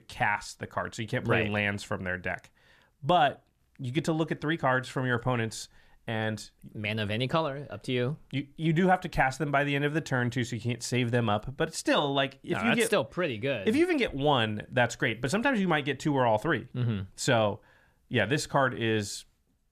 cast the card, so you can't bring lands from their deck. But you get to look at three cards from your opponents, and... Mana of any color, up to you. You you do have to cast them by the end of the turn, too, so you can't save them up. But still, like, if no, that's you get... still pretty good. If you even get one, that's great. But sometimes you might get two or all three. Mm-hmm. So, yeah, this card is...